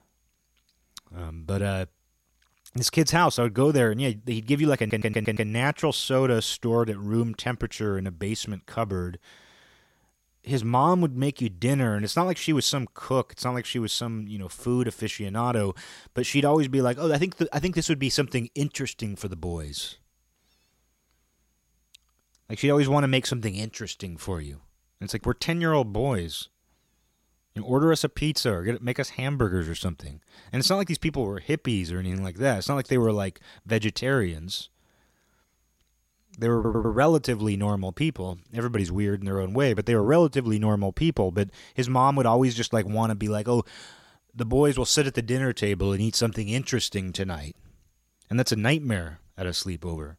um, but uh this kid's house i would go there and yeah he'd give you like a natural soda stored at room temperature in a basement cupboard his mom would make you dinner, and it's not like she was some cook. It's not like she was some, you know, food aficionado, but she'd always be like, "Oh, I think th- I think this would be something interesting for the boys." Like she'd always want to make something interesting for you. And it's like we're ten year old boys. You know, order us a pizza or get make us hamburgers or something. And it's not like these people were hippies or anything like that. It's not like they were like vegetarians. They were relatively normal people. Everybody's weird in their own way, but they were relatively normal people. But his mom would always just like want to be like, oh, the boys will sit at the dinner table and eat something interesting tonight. And that's a nightmare at a sleepover,